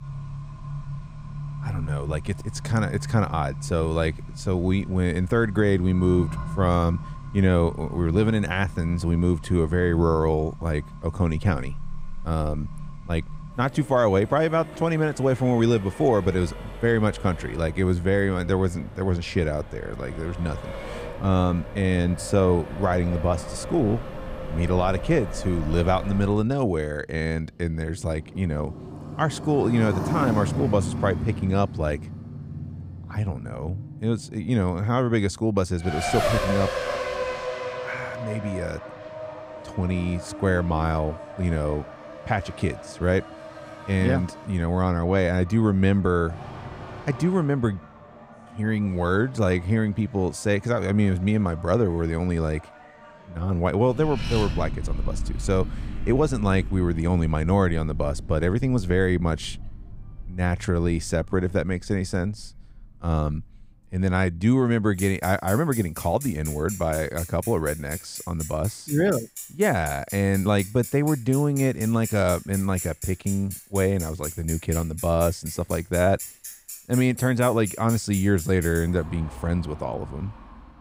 i don't know like it, it's kind of it's kind of odd so like so we went in third grade we moved from you know we were living in athens we moved to a very rural like oconee county um like not too far away probably about 20 minutes away from where we lived before but it was very much country like it was very there wasn't there wasn't shit out there like there was nothing um and so riding the bus to school you meet a lot of kids who live out in the middle of nowhere and and there's like you know our school, you know, at the time, our school bus was probably picking up like I don't know, it was you know however big a school bus is, but it was still picking up uh, maybe a twenty square mile you know patch of kids, right? And yeah. you know we're on our way. And I do remember, I do remember hearing words like hearing people say because I, I mean it was me and my brother were the only like. Non-white. Well, there were there were black kids on the bus too, so it wasn't like we were the only minority on the bus. But everything was very much naturally separate, if that makes any sense. um And then I do remember getting I, I remember getting called the N word by a couple of rednecks on the bus. Really? Yeah, and like, but they were doing it in like a in like a picking way, and I was like the new kid on the bus and stuff like that. I mean, it turns out like honestly, years later, I ended up being friends with all of them.